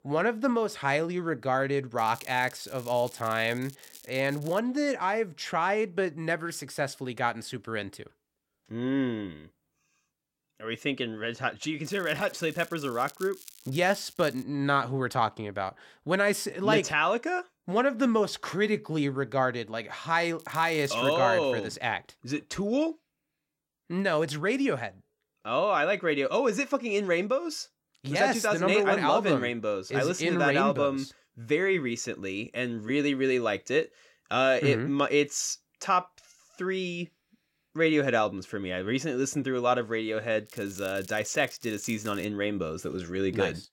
one of the most highly regarded rock acts of all time, and one that I've tried but never successfully gotten super into. Hmm. Are we thinking Red Hot? Do you consider Red Hot Chili Peppers a rock group? Yes, but not who we're talking about. When I say, like, Metallica? One of the most critically regarded, like, high, highest oh. regard for this act. Is it Tool? No, it's Radiohead. Oh, I like radio. Oh, is it fucking in Rainbows? Yeah, 2008. I love In Rainbows. I listened to that Rainbows. album very recently and really, really liked it. Uh, mm-hmm. it. It's top three Radiohead albums for me. I recently listened through a lot of Radiohead because uh, Dissect did a season on In Rainbows that was really good.